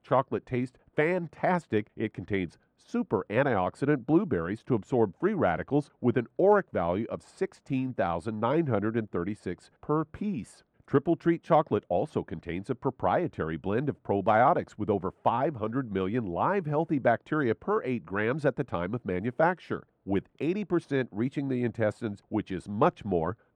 chocolate taste fantastic, it contains super antioxidant blueberries to absorb free radicals with an auric value of 16,936 per piece. Triple Treat chocolate also contains a proprietary blend of probiotics with over 500 million live healthy bacteria per 8 grams at the time of manufacture, with 80% reaching the intestines, which is much more.